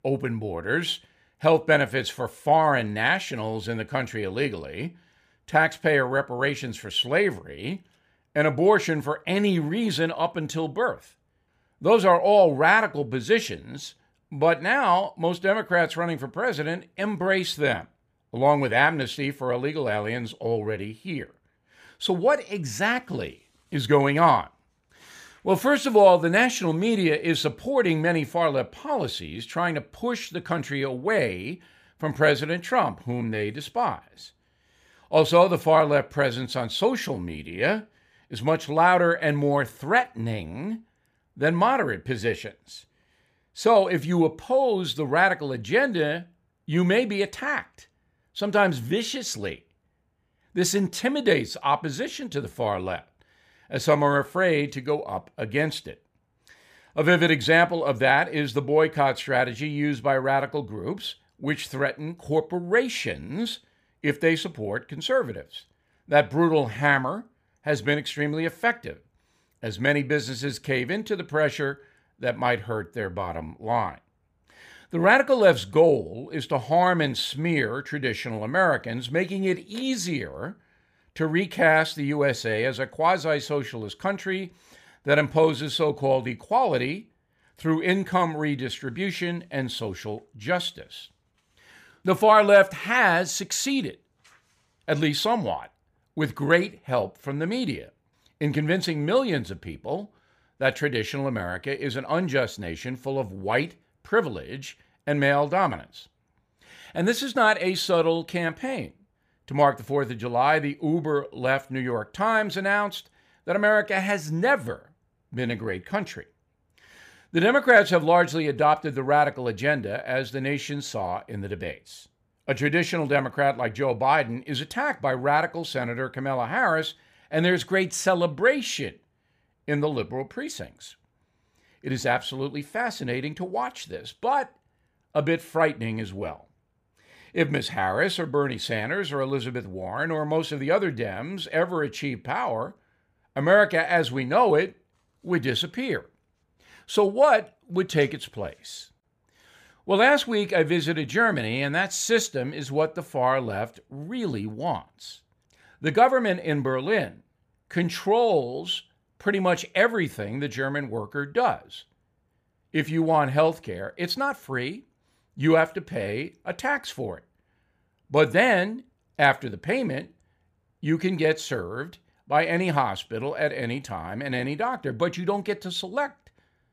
open borders health benefits for foreign nationals in the country illegally taxpayer reparations for slavery And abortion for any reason up until birth. Those are all radical positions, but now most Democrats running for president embrace them, along with amnesty for illegal aliens already here. So, what exactly is going on? Well, first of all, the national media is supporting many far left policies, trying to push the country away from President Trump, whom they despise. Also, the far left presence on social media. Is much louder and more threatening than moderate positions. So if you oppose the radical agenda, you may be attacked, sometimes viciously. This intimidates opposition to the far left, as some are afraid to go up against it. A vivid example of that is the boycott strategy used by radical groups, which threaten corporations if they support conservatives. That brutal hammer. Has been extremely effective as many businesses cave into the pressure that might hurt their bottom line. The radical left's goal is to harm and smear traditional Americans, making it easier to recast the USA as a quasi socialist country that imposes so called equality through income redistribution and social justice. The far left has succeeded, at least somewhat. With great help from the media in convincing millions of people that traditional America is an unjust nation full of white privilege and male dominance. And this is not a subtle campaign. To mark the 4th of July, the Uber left New York Times announced that America has never been a great country. The Democrats have largely adopted the radical agenda as the nation saw in the debates. A traditional Democrat like Joe Biden is attacked by radical Senator Kamala Harris, and there's great celebration in the liberal precincts. It is absolutely fascinating to watch this, but a bit frightening as well. If Ms. Harris or Bernie Sanders or Elizabeth Warren or most of the other Dems ever achieve power, America as we know it would disappear. So what would take its place? Well, last week I visited Germany, and that system is what the far left really wants. The government in Berlin controls pretty much everything the German worker does. If you want health care, it's not free. You have to pay a tax for it. But then, after the payment, you can get served by any hospital at any time and any doctor, but you don't get to select